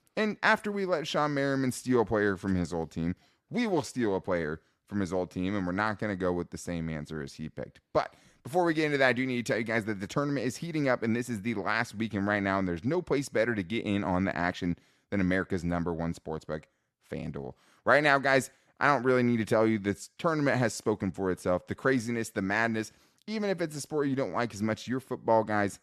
and after we let Sean Merriman steal a player from his old team, we will steal a player from his old team. And we're not going to go with the same answer as he picked. But before we get into that, I do need to tell you guys that the tournament is heating up and this is the last weekend right now, and there's no place better to get in on the action. America's number one sportsbook, FanDuel. Right now, guys, I don't really need to tell you this tournament has spoken for itself. The craziness, the madness, even if it's a sport you don't like as much, your football guys,